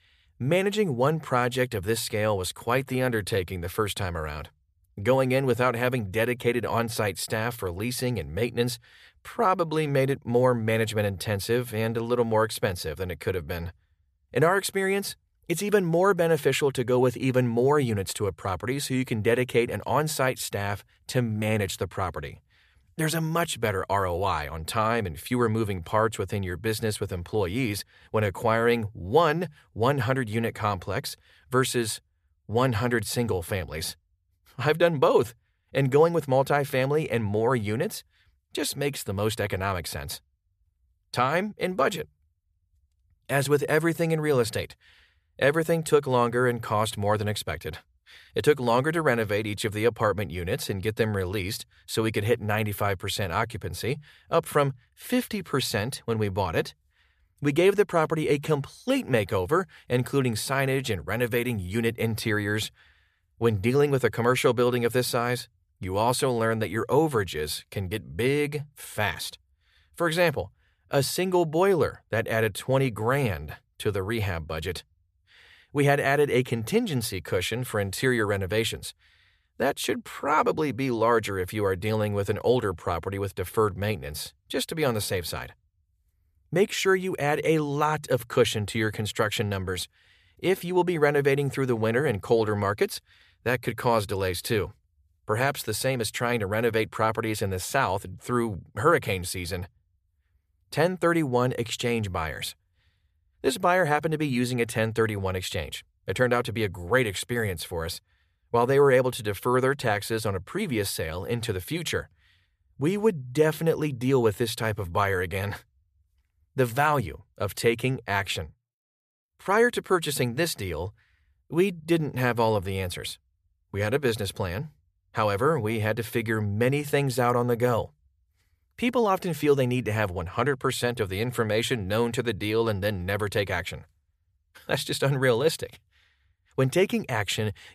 Managing one project of this scale was quite the undertaking the first time around. Going in without having dedicated on site staff for leasing and maintenance probably made it more management intensive and a little more expensive than it could have been. In our experience, it's even more beneficial to go with even more units to a property so you can dedicate an on site staff to manage the property. There's a much better ROI on time and fewer moving parts within your business with employees when acquiring one 100 unit complex versus 100 single families. I've done both, and going with multifamily and more units just makes the most economic sense. Time and budget. As with everything in real estate, everything took longer and cost more than expected. It took longer to renovate each of the apartment units and get them released so we could hit 95% occupancy, up from 50% when we bought it. We gave the property a complete makeover, including signage and renovating unit interiors. When dealing with a commercial building of this size, you also learn that your overages can get big fast. For example, a single boiler that added 20 grand to the rehab budget. We had added a contingency cushion for interior renovations. That should probably be larger if you are dealing with an older property with deferred maintenance, just to be on the safe side. Make sure you add a lot of cushion to your construction numbers. If you will be renovating through the winter in colder markets, that could cause delays too. Perhaps the same as trying to renovate properties in the South through hurricane season. 1031 Exchange Buyers This buyer happened to be using a 1031 exchange. It turned out to be a great experience for us. While they were able to defer their taxes on a previous sale into the future, we would definitely deal with this type of buyer again. The Value of Taking Action Prior to purchasing this deal, we didn't have all of the answers. We had a business plan. However, we had to figure many things out on the go. People often feel they need to have 100% of the information known to the deal and then never take action. That's just unrealistic. When taking action,